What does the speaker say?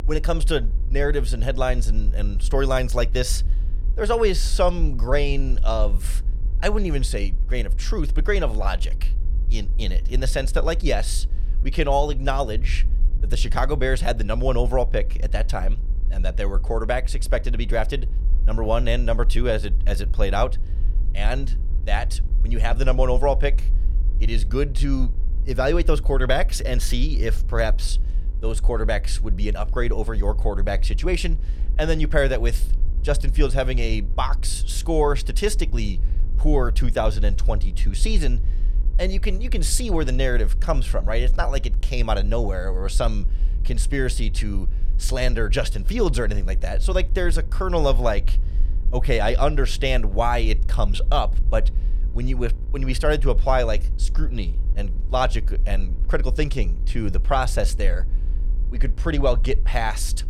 when it comes to narratives and headlines and, and storylines like this, there's always some grain of I wouldn't even say grain of truth, but grain of logic in in it. In the sense that like, yes, we can all acknowledge that the Chicago Bears had the number one overall pick at that time and that there were quarterbacks expected to be drafted number 1 and number 2 as it as it played out and that when you have the number 1 overall pick it is good to evaluate those quarterbacks and see if perhaps those quarterbacks would be an upgrade over your quarterback situation and then you pair that with Justin Fields having a box score statistically poor 2022 season and you can you can see where the narrative comes from right it's not like it came out of nowhere or some conspiracy to slander Justin Fields or anything like that. So like there's a kernel of like okay, I understand why it comes up, but when you when we started to apply like scrutiny and logic and critical thinking to the process there, we could pretty well get past